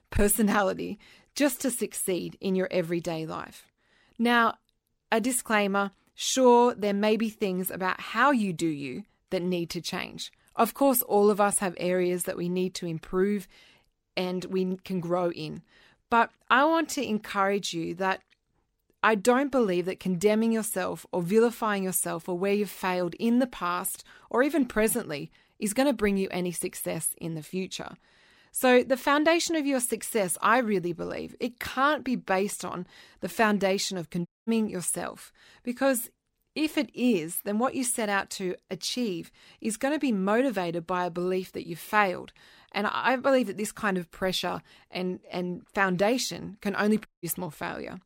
personality just to succeed in your everyday life. Now, a disclaimer. Sure, there may be things about how you do you that need to change. Of course, all of us have areas that we need to improve, and we can grow in. But I want to encourage you that I don't believe that condemning yourself or vilifying yourself or where you've failed in the past or even presently is going to bring you any success in the future. So the foundation of your success, I really believe, it can't be based on the foundation of condemning yourself because. If it is, then what you set out to achieve is going to be motivated by a belief that you failed. And I believe that this kind of pressure and, and foundation can only produce more failure.